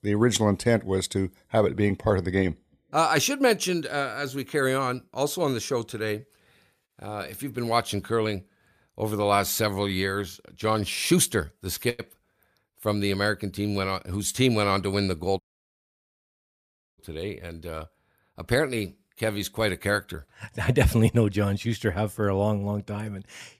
the original intent was to have it being part of the game. Uh, I should mention, uh, as we carry on, also on the show today. Uh, if you've been watching curling over the last several years, John Schuster, the skip from the American team, went on, whose team went on to win the gold today, and uh, apparently. Kevin's quite a character. I definitely know John Schuster have for a long long time and